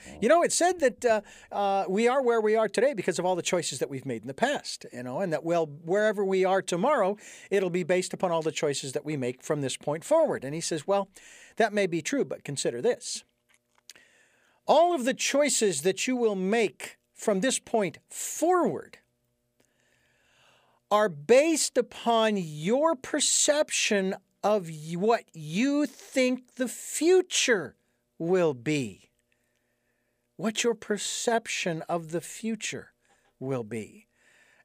You know, it said that uh, uh, we are where we are today because of all the choices that we've made in the past, you know, and that, well, wherever we are tomorrow, it'll be based upon all the choices that we make from this point forward. And he says, Well, that may be true, but consider this. All of the choices that you will make from this point forward are based upon your perception of what you think the future will be, what your perception of the future will be.